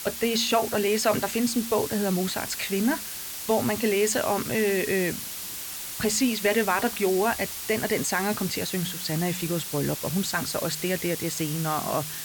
og det er sjovt at læse om. Der findes en bog, der hedder Mozart's Kvinder, hvor man kan læse om øh, øh, præcis, hvad det var, der gjorde, at den og den sanger kom til at synge Susanna i Figo's Bryllup, og hun sang så også det og det og det senere, og...